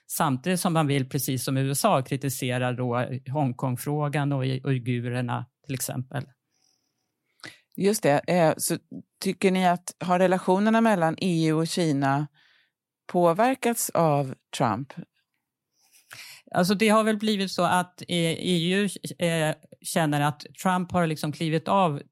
samtidigt som man vill, precis som USA, kritisera då Hongkongfrågan och Öygurerna till exempel. Just det. Så tycker ni att Har relationerna mellan EU och Kina påverkats av Trump? Alltså det har väl blivit så att EU känner att Trump har liksom klivit av